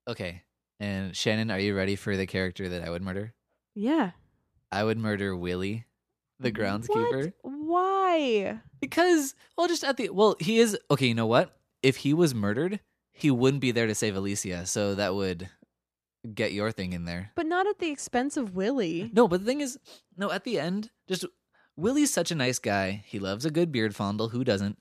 Okay. And Shannon, are you ready for the character that I would murder? Yeah. I would murder Willie, the groundskeeper? What? Why? Because well just at the well, he is Okay, you know what? If he was murdered he wouldn't be there to save Alicia, so that would get your thing in there, but not at the expense of Willie. No, but the thing is, no. At the end, just Willie's such a nice guy. He loves a good beard fondle. Who doesn't?